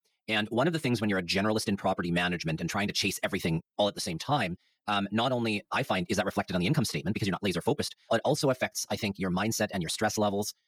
and one of the things when you're a generalist in property management and trying to chase everything all at the same time, um, not only I find is that reflected on the income statement because you're not laser focused, but it also affects, I think, your mindset and your stress levels